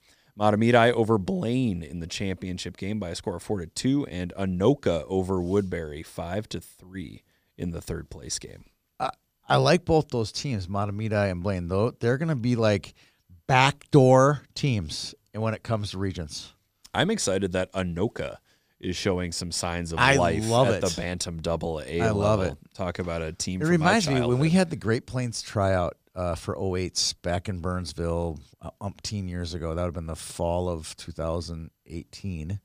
Madamida over Blaine in the championship game by a score of four to two, and Anoka over Woodbury five to three in the third place game. I, I like both those teams, Matamidai and Blaine. Though they're going to be like backdoor teams, when it comes to Regents, I'm excited that Anoka is showing some signs of I life love at it. the Bantam Double a I level. love it. Talk about a team! It from reminds my me when we had the Great Plains tryout. Uh, for '08s, back in Burnsville, umpteen years ago, that would have been the fall of 2018.